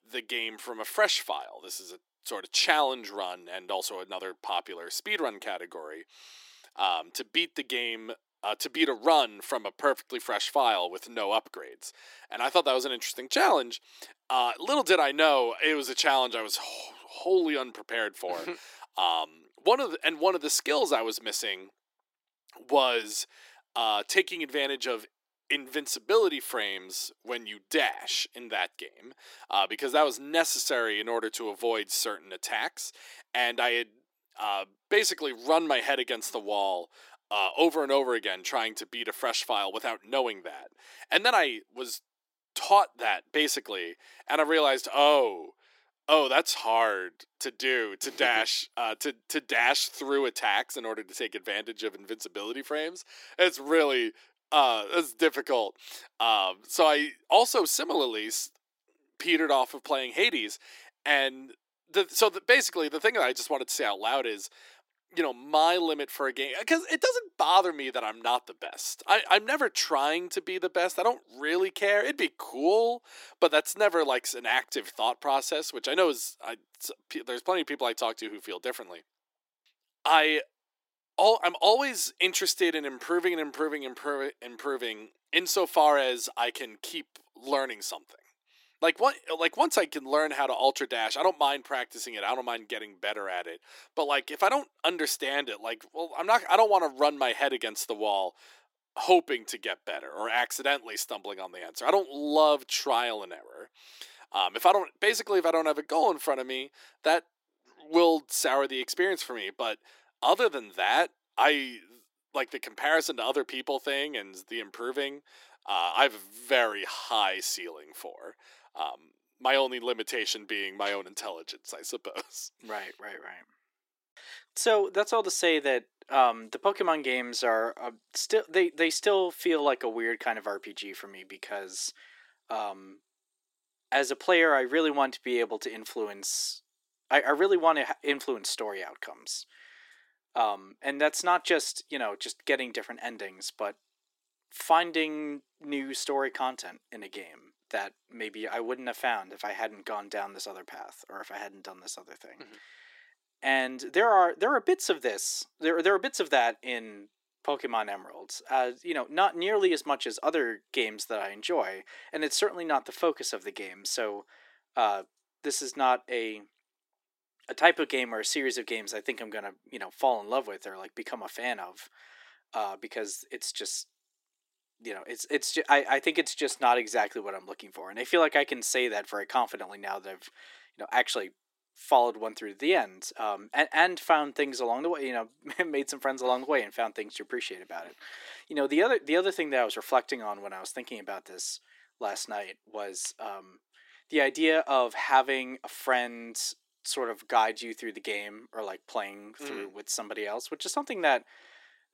the game from a fresh file. This is a sort of challenge run and also another popular speedrun category. Um, to beat the game, uh, to beat a run from a perfectly fresh file with no upgrades, and I thought that was an interesting challenge. Uh, little did I know it was a challenge I was ho- wholly unprepared for. um, one of the, and one of the skills I was missing was uh, taking advantage of invincibility frames when you dash in that game, uh, because that was necessary in order to avoid certain attacks, and I had. Uh, basically run my head against the wall uh, over and over again trying to beat a fresh file without knowing that and then i was taught that basically and i realized oh oh that's hard to do to dash uh, to to dash through attacks in order to take advantage of invincibility frames it's really uh it's difficult um so i also similarly petered off of playing hades and the, so the, basically the thing that I just wanted to say out loud is you know my limit for a game because it doesn't bother me that I'm not the best. I, I'm never trying to be the best. I don't really care. It'd be cool, but that's never like an active thought process, which I know is I, there's plenty of people I talk to who feel differently. I all I'm always interested in improving and improving and pro- improving insofar as I can keep learning something. Like what? Like once I can learn how to ultra dash, I don't mind practicing it. I don't mind getting better at it. But like, if I don't understand it, like, well, I'm not. I don't want to run my head against the wall, hoping to get better or accidentally stumbling on the answer. I don't love trial and error. Um, if I don't basically, if I don't have a goal in front of me, that will sour the experience for me. But other than that, I like the comparison to other people thing and the improving. Uh, I have a very high ceiling for. Um, my only limitation being my own intelligence, I suppose. Right, right, right. So that's all to say that, um, the Pokemon games are uh, still, they, they still feel like a weird kind of RPG for me because, um, as a player, I really want to be able to influence. I, I really want to influence story outcomes. Um, and that's not just, you know, just getting different endings, but finding new story content in a game. That maybe I wouldn't have found if I hadn't gone down this other path, or if I hadn't done this other thing. Mm -hmm. And there are there are bits of this, there there are bits of that in Pokemon Emeralds, Uh, you know, not nearly as much as other games that I enjoy, and it's certainly not the focus of the game. So uh, this is not a a type of game or a series of games I think I'm gonna you know fall in love with or like become a fan of uh, because it's just. You know, it's it's. Ju- I I think it's just not exactly what I'm looking for, and I feel like I can say that very confidently now that I've, you know, actually followed one through to the end, um, and and found things along the way. You know, made some friends along the way, and found things to appreciate about it. You know, the other the other thing that I was reflecting on when I was thinking about this last night was um, the idea of having a friend sort of guide you through the game or like playing through mm-hmm. with somebody else, which is something that